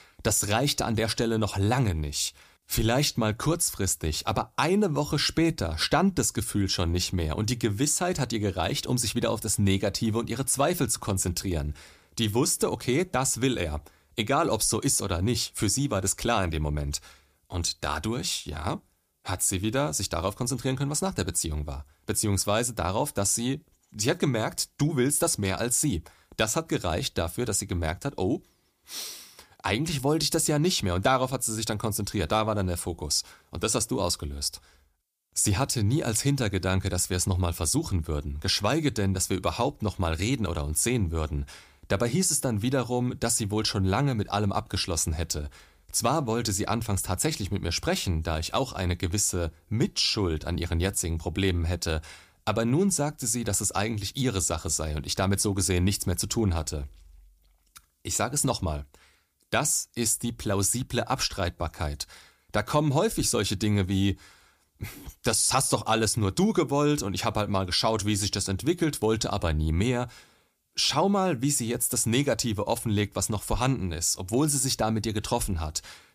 Das reichte an der Stelle noch lange nicht. Vielleicht mal kurzfristig, aber eine Woche später stand das Gefühl schon nicht mehr. Und die Gewissheit hat ihr gereicht, um sich wieder auf das Negative und ihre Zweifel zu konzentrieren. Die wusste, okay, das will er. Egal ob es so ist oder nicht, für sie war das klar in dem Moment. Und dadurch, ja, hat sie wieder sich darauf konzentrieren können, was nach der Beziehung war. Beziehungsweise darauf, dass sie... Sie hat gemerkt, du willst das mehr als sie. Das hat gereicht dafür, dass sie gemerkt hat, oh. Eigentlich wollte ich das ja nicht mehr, und darauf hat sie sich dann konzentriert, da war dann der Fokus, und das hast du ausgelöst. Sie hatte nie als Hintergedanke, dass wir es nochmal versuchen würden, geschweige denn, dass wir überhaupt nochmal reden oder uns sehen würden. Dabei hieß es dann wiederum, dass sie wohl schon lange mit allem abgeschlossen hätte. Zwar wollte sie anfangs tatsächlich mit mir sprechen, da ich auch eine gewisse Mitschuld an ihren jetzigen Problemen hätte, aber nun sagte sie, dass es eigentlich ihre Sache sei und ich damit so gesehen nichts mehr zu tun hatte. Ich sage es nochmal. Das ist die plausible Abstreitbarkeit. Da kommen häufig solche Dinge wie das hast doch alles nur du gewollt, und ich habe halt mal geschaut, wie sich das entwickelt wollte, aber nie mehr. Schau mal, wie sie jetzt das Negative offenlegt, was noch vorhanden ist, obwohl sie sich da mit dir getroffen hat.